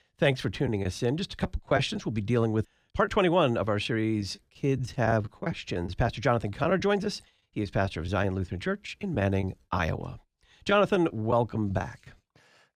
thanks for tuning us in just a couple questions we'll be dealing with part 21 of our series kids have questions pastor jonathan connor joins us he is pastor of zion lutheran church in manning iowa jonathan welcome back